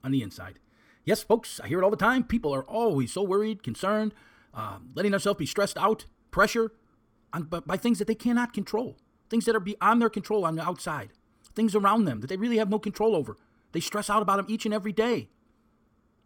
On the inside. Yes, folks, I hear it all the time. People are always so worried, concerned, uh, letting themselves be stressed out, pressure on, by, by things that they cannot control. Things that are beyond their control on the outside. Things around them that they really have no control over. They stress out about them each and every day.